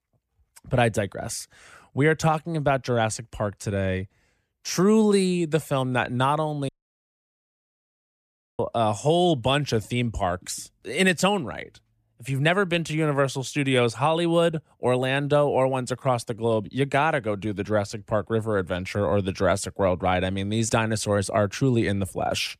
But I digress. We are talking about Jurassic Park today, truly the film that not only a whole bunch of theme parks in its own right. If you've never been to Universal Studios, Hollywood, Orlando, or ones across the globe, you gotta go do the Jurassic Park River Adventure or the Jurassic World ride. I mean, these dinosaurs are truly in the flesh.